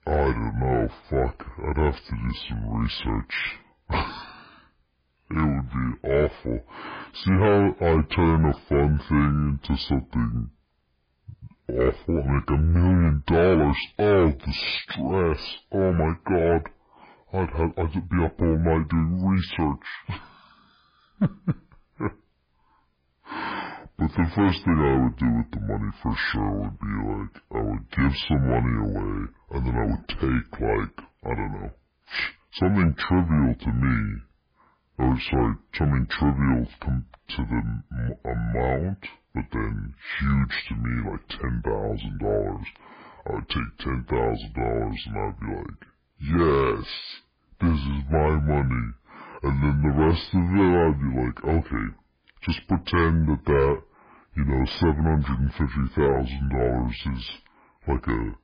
I don't know fuck I'd have to do some research It would be awful See how I turn a fun thing into something awful I make a million dollars oh the stress oh my god I'd have I'd be up all night doing research But the first thing I would do with the money for sure would be like I would give some money away and then I would take like I don't know something trivial to me or sorry something trivial to the m- amount but then huge to me like $10000 i would take $10000 and i'd be like yes this is my money and then the rest of it i'd be like okay just pretend that that you know $750000 is like a